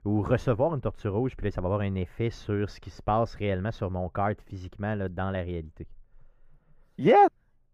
ou recevoir une tortue rouge, puis là, ça va avoir un effet sur ce qui se passe réellement sur mon carte physiquement là, dans la réalité? Yeah!